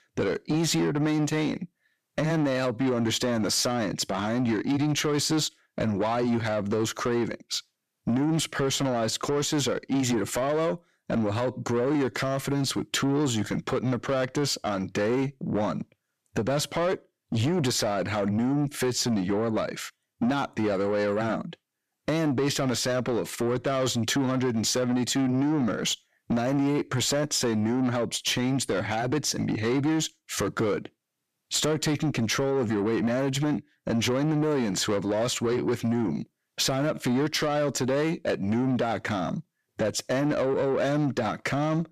that are easier to maintain. And they help you understand the science behind your eating choices and why you have those cravings. Noom's personalized courses are easy to follow and will help grow your confidence with tools you can put into practice on day one. The best part? You decide how Noom fits into your life, not the other way around. And based on a sample of 4,272 Noomers, 98% 98% say Noom helps change their habits and behaviors for good. Start taking control of your weight management and join the millions who have lost weight with Noom. Sign up for your trial today at Noom.com. That's N O O M.com